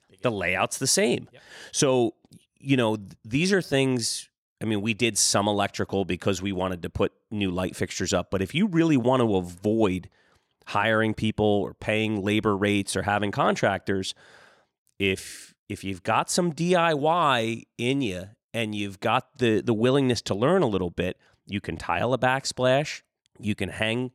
the layout's up. the same yep. so you know th- these are things I mean we did some electrical because we wanted to put new light fixtures up but if you really want to avoid hiring people or paying labor rates or having contractors if if you've got some DIY in you and you've got the the willingness to learn a little bit you can tile a backsplash you can hang